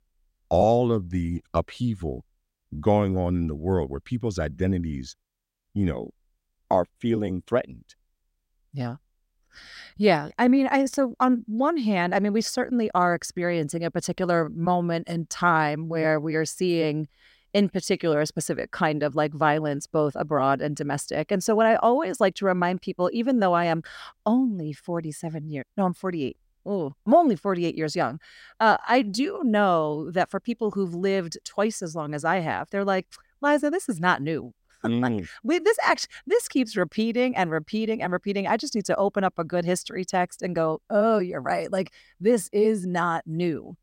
all of the upheaval going on in the world, where people's identities, you know, are feeling threatened, yeah. Yeah, I mean, I so on one hand, I mean we certainly are experiencing a particular moment in time where we are seeing in particular a specific kind of like violence both abroad and domestic. And so what I always like to remind people, even though I am only 47 years, no, I'm 48. Oh, I'm only 48 years young. Uh, I do know that for people who've lived twice as long as I have, they're like, Liza, this is not new. Like, this actually this keeps repeating and repeating and repeating. I just need to open up a good history text and go. Oh, you're right. Like this is not new.